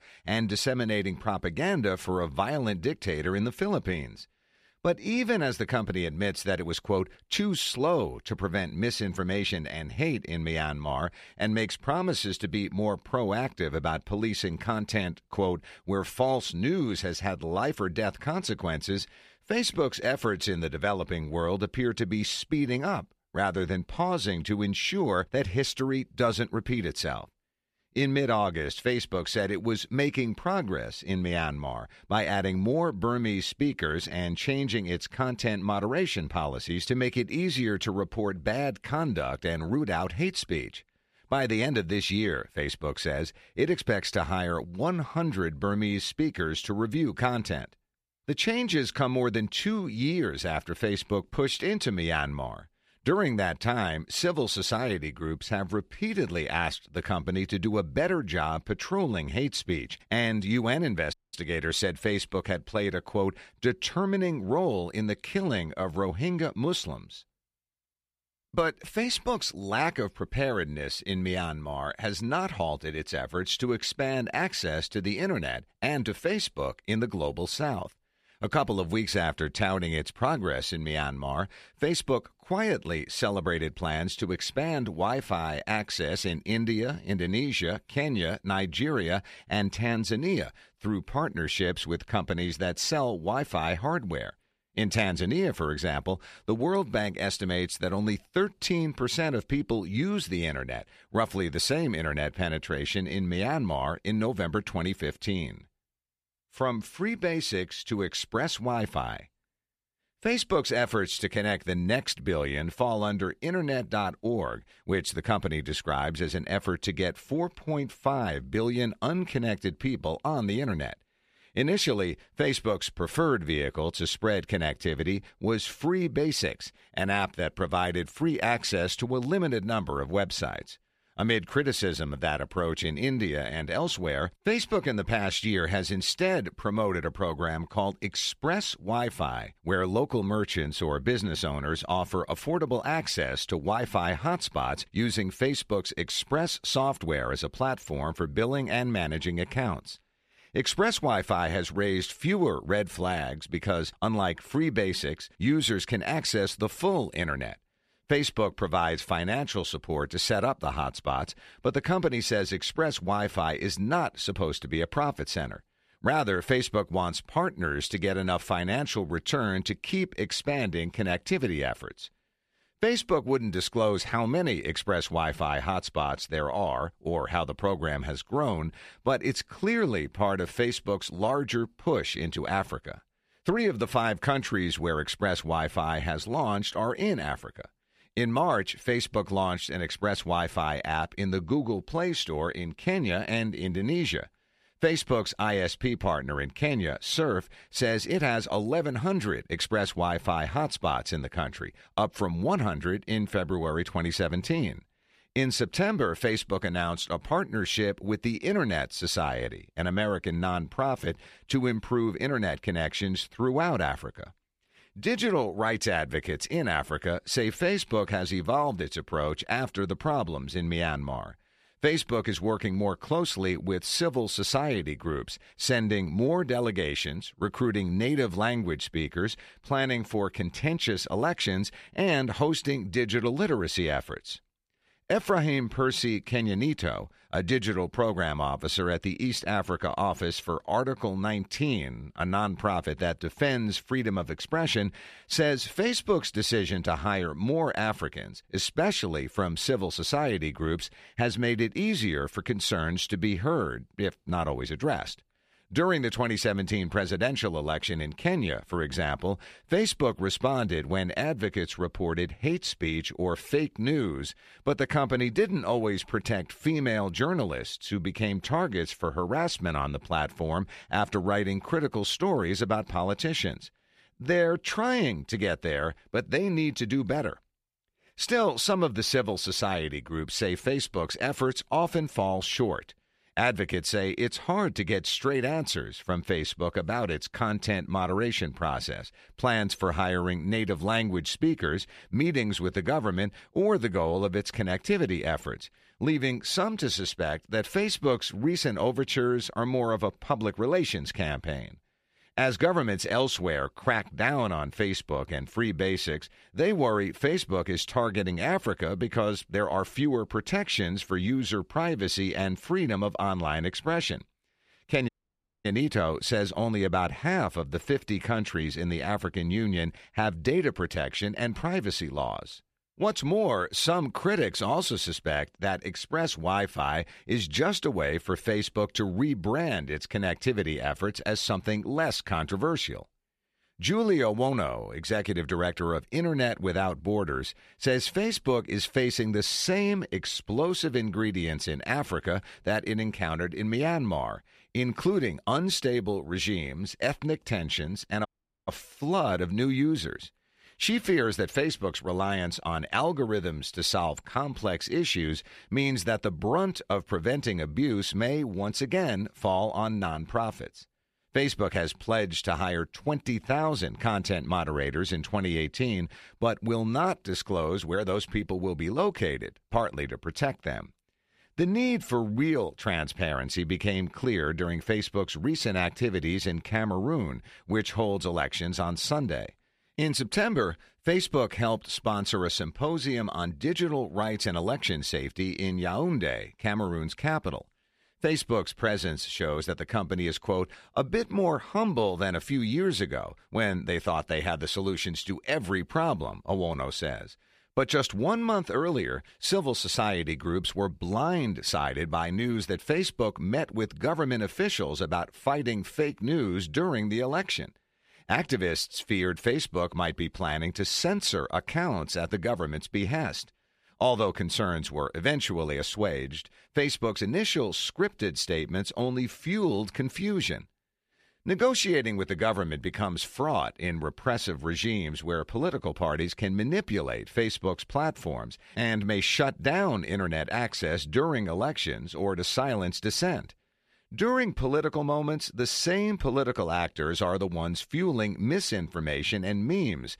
and disseminating propaganda for a violent dictator in the Philippines. But even as the company admits that it was, quote, too slow to prevent misinformation and hate in Myanmar and makes promises to be more proactive about policing content, quote, where false news has had life or death consequences, Facebook's efforts in the developing world appear to be speeding up rather than pausing to ensure that history doesn't repeat itself. In mid August, Facebook said it was making progress in Myanmar by adding more Burmese speakers and changing its content moderation policies to make it easier to report bad conduct and root out hate speech. By the end of this year, Facebook says, it expects to hire 100 Burmese speakers to review content. The changes come more than two years after Facebook pushed into Myanmar. During that time, civil society groups have repeatedly asked the company to do a better job patrolling hate speech, and UN investigators said Facebook had played a, quote, determining role in the killing of Rohingya Muslims. But Facebook's lack of preparedness in Myanmar has not halted its efforts to expand access to the Internet and to Facebook in the global south. A couple of weeks after touting its progress in Myanmar, Facebook quietly celebrated plans to expand Wi-Fi access in India, Indonesia, Kenya, Nigeria, and Tanzania through partnerships with companies that sell Wi-Fi hardware. In Tanzania, for example, the World Bank estimates that only 13% of people use the Internet, roughly the same Internet penetration in Myanmar in November 2015. From Free Basics to Express Wi Fi. Facebook's efforts to connect the next billion fall under Internet.org, which the company describes as an effort to get 4.5 billion unconnected people on the Internet. Initially, Facebook's preferred vehicle to spread connectivity was Free Basics, an app that provided free access to a limited number of websites. Amid criticism of that approach in India and elsewhere, Facebook in the past year has instead promoted a program called Express Wi-Fi, where local merchants or business owners offer affordable access to Wi-Fi hotspots using Facebook's Express software as a platform for billing and managing accounts. Express Wi-Fi has raised fewer red flags because, unlike Free Basics, users can access the full Internet. Facebook provides financial support to set up the hotspots, but the company says Express Wi-Fi is not supposed to be a profit center. Rather, Facebook wants partners to get enough financial return to keep expanding connectivity efforts. Facebook wouldn't disclose how many Express Wi-Fi hotspots there are or how the program has grown, but it's clearly part of Facebook's larger push into Africa. Three of the five countries where Express Wi-Fi has launched are in Africa. In March, Facebook launched an Express Wi Fi app in the Google Play Store in Kenya and Indonesia. Facebook's ISP partner in Kenya, Surf, says it has 1,100 Express Wi Fi hotspots in the country, up from 100 in February 2017. In September, Facebook announced a partnership with the Internet Society, an American nonprofit, to improve Internet connections throughout Africa. Digital rights advocates in Africa say Facebook has evolved its approach after the problems in Myanmar. Facebook is working more closely with civil society groups, sending more delegations, recruiting native language speakers, planning for contentious elections, and hosting digital literacy efforts. Ephraim Percy Kenyanito, a digital program officer at the East Africa Office for Article 19, a nonprofit that defends freedom of expression, says Facebook's decision to hire more Africans, especially from civil society groups, has made it easier for concerns to be heard, if not always addressed. During the 2017 presidential election in Kenya, for example, Facebook responded when advocates reported hate speech or fake news, but the company didn't always protect female journalists who became targets for harassment on the platform after writing critical stories about politicians. They're trying to get there, but they need to do better. Still, some of the civil society groups say Facebook's efforts often fall short. Advocates say it's hard to get straight answers from Facebook about its content moderation process, plans for hiring native language speakers, meetings with the government, or the goal of its connectivity efforts, leaving some to suspect that Facebook's recent overtures are more of a public relations campaign. As governments elsewhere crack down on Facebook and Free Basics, they worry Facebook is targeting Africa because there are fewer protections for user privacy and freedom of online expression. Kenyanito says only about half of the 50 countries in the African Union have data protection and privacy laws. What's more, some critics also suspect that Express Wi Fi is just a way for Facebook to rebrand its connectivity efforts as something less controversial. Julia Wono, executive director of Internet Without Borders, says Facebook is facing the same explosive ingredients in Africa that it encountered in Myanmar, including unstable regimes, ethnic tensions, and a flood of new users. She fears that Facebook's reliance on algorithms to solve complex issues means that the brunt of preventing abuse may, once again, fall on nonprofits. Facebook has pledged to hire 20,000 content moderators in 2018, but will not disclose where those people will be located, partly to protect them. The need for real transparency became clear during Facebook's recent activities in Cameroon, which holds elections on Sunday. In September, Facebook helped sponsor a symposium on digital rights and election safety in Yaounde, Cameroon's capital. Facebook's presence shows that the company is quote a bit more humble than a few years ago when they thought they had the solutions to every problem, Awono says. But just one month earlier, civil society groups were blindsided by news that Facebook met with government officials about fighting fake news during the election. Activists feared Facebook might be planning to censor accounts at the government's behest. Although concerns were eventually assuaged, Facebook's initial scripted statements only fueled confusion. Negotiating with the government becomes fraught in repressive regimes where political parties can manipulate Facebook's platforms and may shut down Internet access during elections or to silence dissent. During political moments, the same political actors are the ones fueling misinformation and memes,